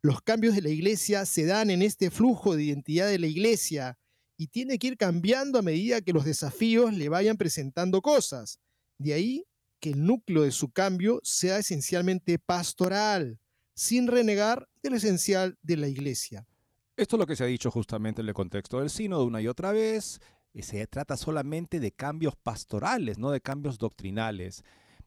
Los cambios de la iglesia se dan en este flujo de identidad de la iglesia y tiene que ir cambiando a medida que los desafíos le vayan presentando cosas. De ahí que el núcleo de su cambio sea esencialmente pastoral, sin renegar del esencial de la iglesia. Esto es lo que se ha dicho justamente en el contexto del Sínodo una y otra vez. Y se trata solamente de cambios pastorales, no de cambios doctrinales.